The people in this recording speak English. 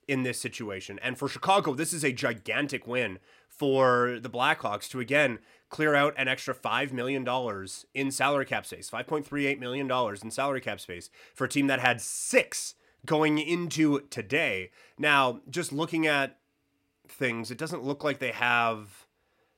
in this situation. And for Chicago, this is a gigantic win for the Blackhawks to, again, clear out an extra $5 million in salary cap space, $5.38 million in salary cap space for a team that had six going into today. Now, just looking at things, it doesn't look like they have.